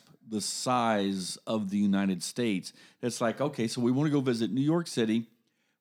the size of the United States. It's like, okay, so we want to go visit New York City,